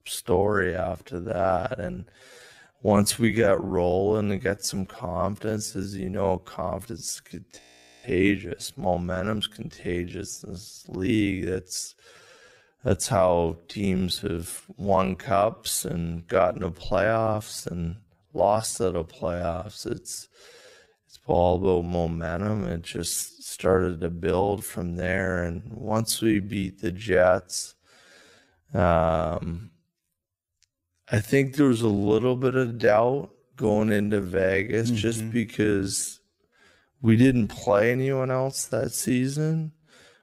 story after that and once we got rolling and got some confidence as you know confidence is contagious Momentum's contagious in this league that's that's how teams have won cups and gotten to playoffs and lost out of playoffs. It's it's all about momentum. It just started to build from there. And once we beat the Jets, um, I think there was a little bit of doubt going into Vegas mm-hmm. just because we didn't play anyone else that season.